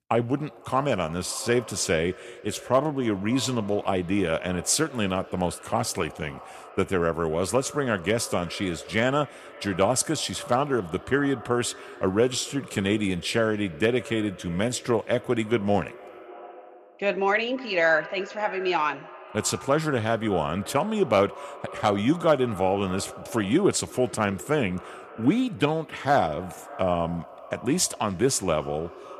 I wouldn't comment on this save to say it's probably a reasonable idea and it's certainly not the most costly thing that there ever was. Let's bring our guest on. She is Jana Jurdoska. She's founder of The Period Purse, a registered Canadian charity dedicated to menstrual equity. Good morning. Good morning, Peter. Thanks for having me on. It's a pleasure to have you on. Tell me about how you got involved in this. For you it's a full-time thing. We don't have um, at least on this level